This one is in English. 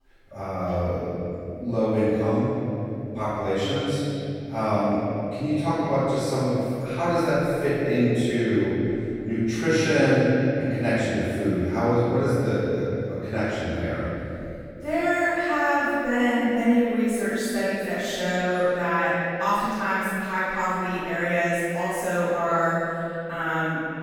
low income populations um, can you talk about just some of how does that fit into nutrition and connection to food how is what is the a, a connection there there have been many research studies that show that Oftentimes, high poverty areas also are um,